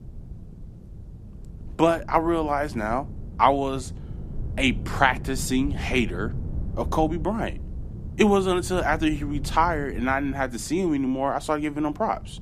But I realize now I was a practicing hater of Kobe Bryant. It wasn't until after he retired and I didn't have to see him anymore, I started giving him props.